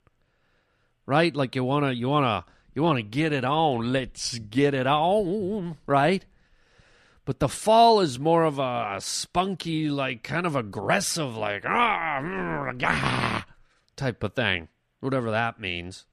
right like you wanna you wanna you want to get it on? Let's get it on, right? But the fall is more of a spunky, like kind of aggressive, like ah, type of thing. Whatever that means,